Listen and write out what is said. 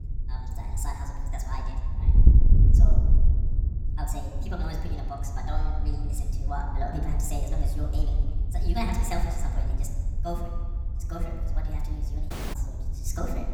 um starting a side hustle because that's what I did. Right. So I would say people can always put you in a box, but don't really listen to what a lot of people have to say. As long as you're aiming, so you're gonna have to be selfish at some point and just go for it. Just go for it because what do you have to lose? You only hear once, so just, just go for it.